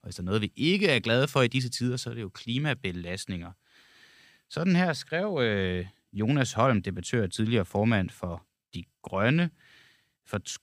Hvis der er noget, vi ikke er glade for i disse tider, så er det jo klimabelastninger. Sådan her skrev øh, Jonas Holm, debattør og tidligere formand for De Grønne, for